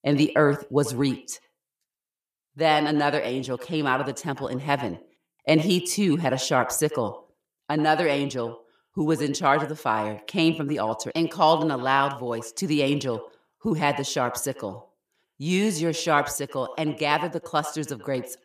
and the earth was reaped. Then another angel came out of the temple in heaven, and he too had a sharp sickle. Another angel who was in charge of the fire came from the altar and called in a loud voice to the angel who had the sharp sickle Use your sharp sickle and gather the clusters of grapes